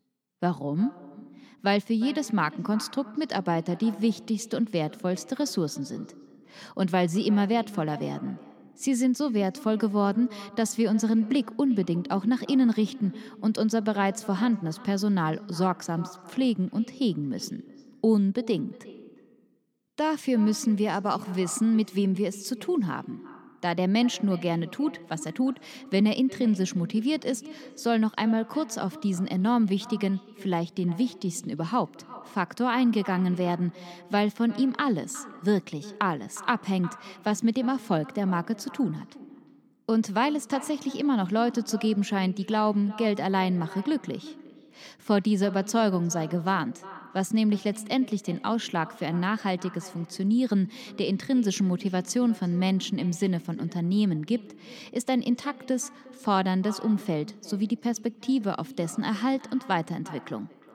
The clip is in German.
Warum? Weil für jedes Markenkonstrukt Mitarbeiter die wichtigste und wertvollste Ressourcen sind. Und weil sie immer wertvoller werden. Sie sind so wertvoll geworden, dass wir unseren Blick unbedingt auch nach innen richten und unser bereits vorhandenes Personal sorgsamst pflegen und hegen müssen. Unbedingt. Dafür müssen wir aber auch wissen, mit wem wir es zu tun haben. Da der Mensch nur gerne tut, was er tut, wenn er intrinsisch motiviert ist, soll noch einmal kurz auf diesen enorm wichtigen, vielleicht den wichtigsten überhaupt, Faktor eingegangen werden, weil von ihm alles, wirklich alles, abhängt, was mit dem Erfolg der Marke zu tun hat. Und weil es tatsächlich immer noch Leute zu geben scheint, die glauben, Geld allein mache glücklich. Vor dieser Überzeugung sei gewarnt was nämlich letztendlich den Ausschlag für ein nachhaltiges Funktionieren der intrinsischen Motivation von Menschen im Sinne von Unternehmen gibt, ist ein intaktes, forderndes Umfeld sowie die Perspektive auf dessen Erhalt und Weiterentwicklung.